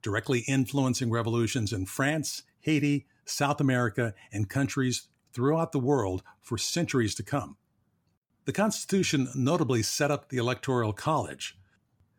directly influencing revolutions in France, Haiti, South America, and countries throughout the world for centuries to come. The Constitution notably set up the Electoral College.